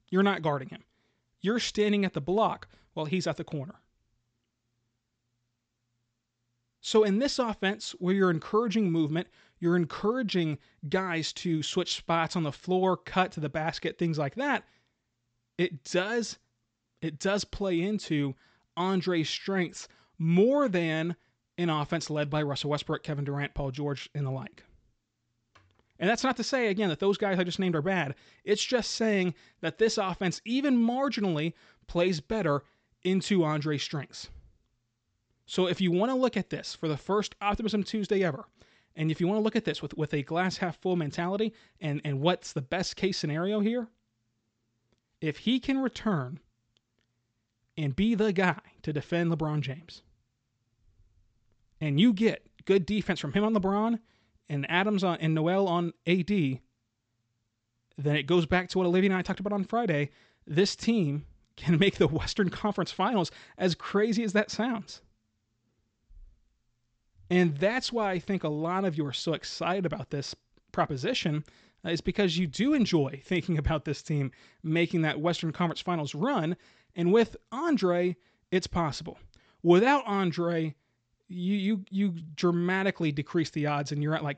You're not guarding him you're standing at the block while he's at the corner so in this offense where you're encouraging movement you're encouraging guys to switch spots on the floor cut to the basket things like that it does it does play into andre's strengths more than an offense led by russell westbrook kevin durant paul george and the like and that's not to say again that those guys i just named are bad it's just saying that this offense even marginally plays better into andre's strengths so if you want to look at this for the first optimism tuesday ever and if you want to look at this with, with a glass half full mentality and, and what's the best case scenario here if he can return and be the guy to defend lebron james and you get good defense from him on lebron and Adams on and Noel on AD then it goes back to what Olivia and I talked about on Friday this team can make the western conference finals as crazy as that sounds and that's why i think a lot of you are so excited about this proposition is because you do enjoy thinking about this team making that western conference finals run and with Andre it's possible without Andre you, you you dramatically decrease the odds and you're at